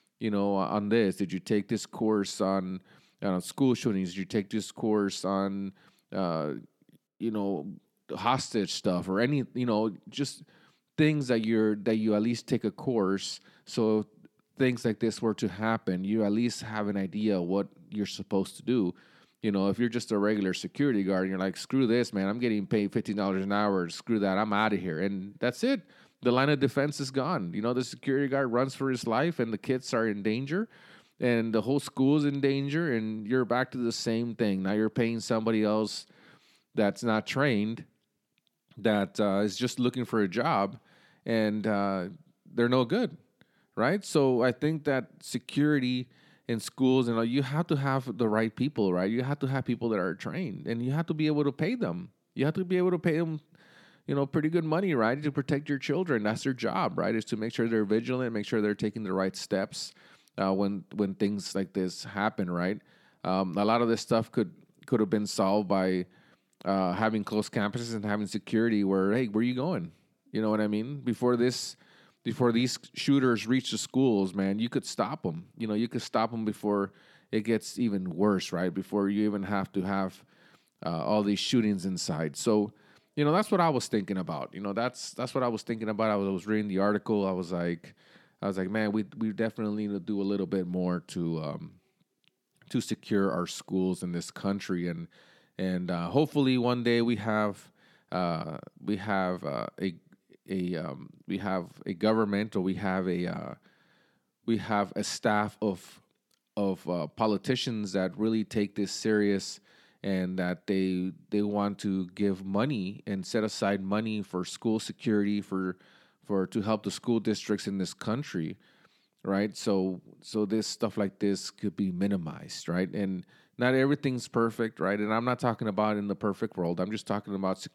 You know on this did you take this course on you know, school shootings did you take this course on uh you know hostage stuff or any you know just things that you're that you at least take a course so if things like this were to happen you at least have an idea of what you're supposed to do you know if you're just a regular security guard and you're like screw this man i'm getting paid $15 an hour screw that i'm out of here and that's it the line of defense is gone. You know, the security guard runs for his life and the kids are in danger and the whole school is in danger and you're back to the same thing. Now you're paying somebody else that's not trained, that uh, is just looking for a job and uh, they're no good, right? So I think that security in schools, you know, you have to have the right people, right? You have to have people that are trained and you have to be able to pay them. You have to be able to pay them. You know, pretty good money, right? To protect your children—that's their job, right—is to make sure they're vigilant, make sure they're taking the right steps uh, when when things like this happen, right? Um, a lot of this stuff could could have been solved by uh, having closed campuses and having security. Where, hey, where are you going? You know what I mean? Before this, before these shooters reach the schools, man, you could stop them. You know, you could stop them before it gets even worse, right? Before you even have to have uh, all these shootings inside. So. You know that's what I was thinking about. You know that's that's what I was thinking about. I was, I was reading the article. I was like I was like man, we we definitely need to do a little bit more to um to secure our schools in this country and and uh hopefully one day we have uh we have uh, a a um we have a government or we have a uh we have a staff of of uh politicians that really take this serious and that they they want to give money and set aside money for school security for for to help the school districts in this country right so so this stuff like this could be minimized right and not everything's perfect right and i'm not talking about in the perfect world i'm just talking about